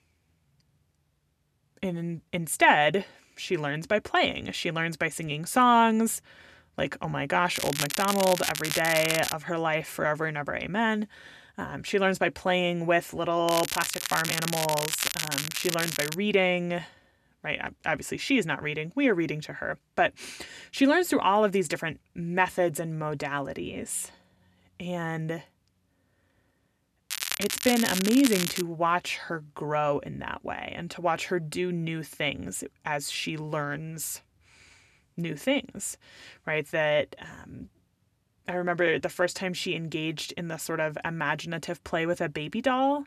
and in- instead, she learns by playing, she learns by singing songs. Like, oh my gosh, old McDonald every day of her life forever and ever, amen. Um, she learns by playing with little plastic farm animals. Um, she learns by reading, right? Obviously, she is not reading. We are reading to her, but she learns through all of these different methods and modalities. And it's been amazing to watch her grow in that way and to watch her do new things as she learns. New things, right? That um, I remember the first time she engaged in the sort of imaginative play with a baby doll